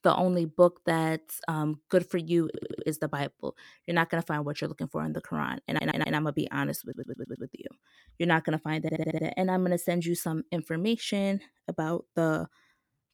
the only book that's um, good for you is the Bible you're not gonna find what you're looking for in the Quran and I'm gonna be honest with you you're not gonna find that and I'm gonna send you some information about the